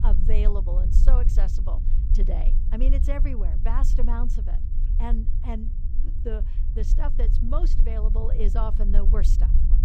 available and so accessible today. I mean, it's everywhere, vast amounts of it, and and. The the stuff that's most available is often the worst stuff for